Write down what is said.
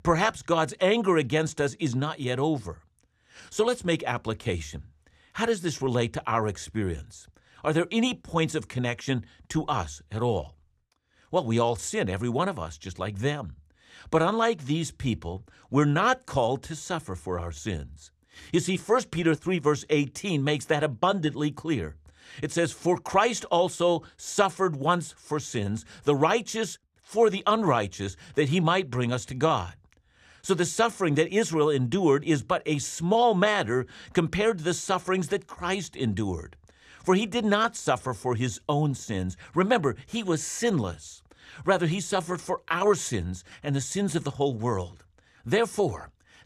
Perhaps God's anger against us is not yet over. So let's make application. How does this relate to our experience? are there any points of connection to us at all well we all sin every one of us just like them but unlike these people we're not called to suffer for our sins you see 1 peter 3 verse 18 makes that abundantly clear it says for christ also suffered once for sins the righteous for the unrighteous that he might bring us to god so the suffering that israel endured is but a small matter compared to the sufferings that christ endured for he did not suffer for his own sins. Remember, he was sinless. Rather, he suffered for our sins and the sins of the whole world. Therefore,